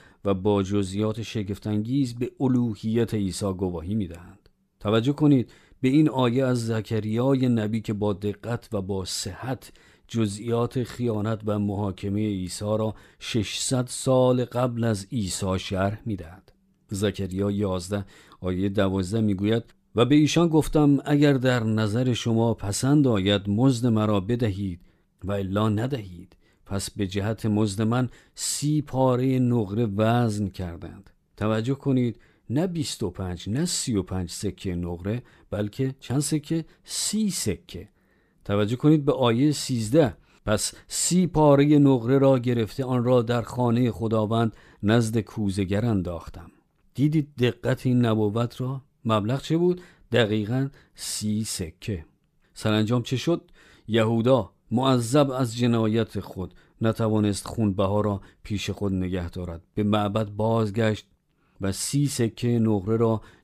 و با جزیات شگفتانگیز به الوهیت عیسی گواهی می دهند. توجه کنید به این آیه از زکریای نبی که با دقت و با صحت جزئیات خیانت و محاکمه عیسی را 600 سال قبل از عیسی شرح میدهد. زکریای 11 آیه 12 میگوید و به ایشان گفتم اگر در نظر شما پسند آید مزد مرا بدهید و الا ندهید پس به جهت مزد من سی پاره نقره وزن کردند توجه کنید نه بیست و پنج، نه 35 سکه نقره بلکه چند سکه سی سکه توجه کنید به آیه 13 پس سی پاره نقره را گرفته آن را در خانه خداوند نزد کوزگر انداختم دیدید دقت این نبوت را مبلغ چه بود دقیقا سی سکه سرانجام چه شد یهودا معذب از جنایت خود نتوانست خونبه ها را پیش خود نگه دارد به معبد بازگشت و سی سکه نقره را